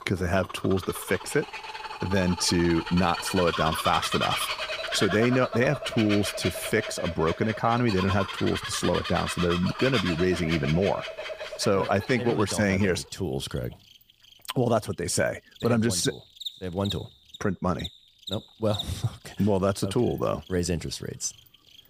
because they have tools to fix it, than to not slow it down fast enough. So they know they have tools to fix a broken economy. They don't have tools to slow it down. So they're going to be raising even more. So but I think really what we're don't saying here is tools, Craig. Well, that's what they say. They but I'm just tool. they have one tool: print money. Nope, well, okay. well, that's a okay. tool though. Raise interest rates.